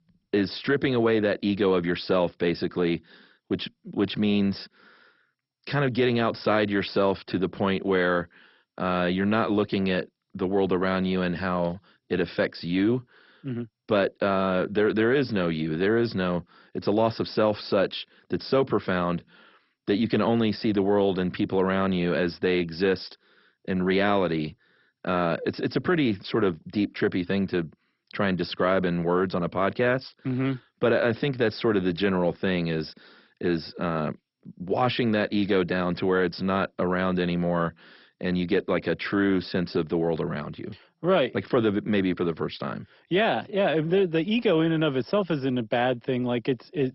is stripping away that ego of yourself, basically, which which means kind of getting outside yourself to the point where uh, you're not looking at the world around you and how it affects you. Mm-hmm. But uh, there there is no you. There is no. It's a loss of self such that's so profound that you can only see the world and people around you as they exist in reality. Uh, it's it's a pretty sort of deep trippy thing to. Try and describe in words on a podcast, Mm -hmm. but I think that's sort of the general thing: is is uh, washing that ego down to where it's not around anymore, and you get like a true sense of the world around you, right? Like for the maybe for the first time. Yeah, yeah. The the ego, in and of itself, isn't a bad thing. Like it's it.